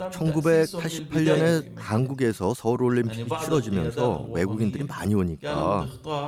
1988년에 한국에서 서울올림픽이 치러지면서 외국인들이 많이 오니까.